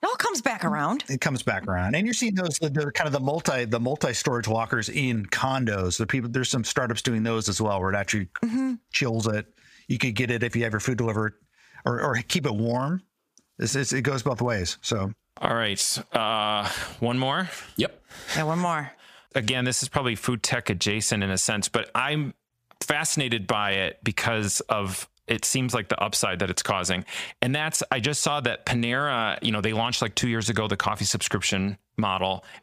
all comes back around. It comes back around. And you're seeing those that are kind of the multi the storage lockers in condos. There's some startups doing those as well where it actually mm-hmm. chills it. You could get it if you have your food delivered or, or keep it warm. It's, it's, it goes both ways. So, all right, uh, one more. Yep. Yeah, one more. Again, this is probably food tech adjacent in a sense, but I'm fascinated by it because of it seems like the upside that it's causing. And that's I just saw that Panera, you know, they launched like two years ago the coffee subscription model